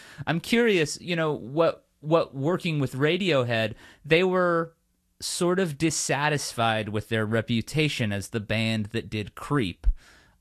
I'm curious, you know, what what working with Radiohead, they were sort of dissatisfied with their reputation as the band that did creep.